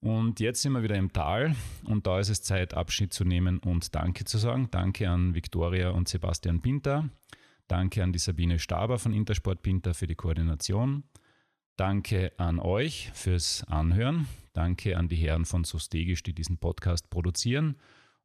Und jetzt sind wir wieder im Tal und da ist es Zeit Abschied zu nehmen und Danke zu sagen. Danke an Viktoria und Sebastian Pinter, danke an die Sabine Staber von Intersport Pinter für die Koordination, Danke an euch fürs Anhören. Danke an die Herren von Sostegisch, die diesen Podcast produzieren.